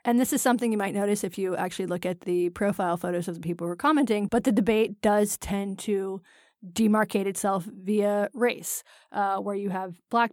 And this is something you might notice if you actually look at the profile photos of the people who are commenting, but the debate does tend to Demarcate itself via race, uh, where you have black